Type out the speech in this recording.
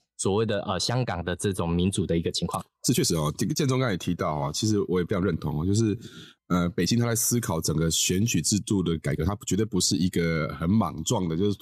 所谓的呃香港的这种民主的一个情况。是确实哦，这个建中刚才也提到啊、哦，其实我也非常认同、哦，就是呃北京他在思考整个选举制度的改革，他绝对不是一个很莽撞的，就是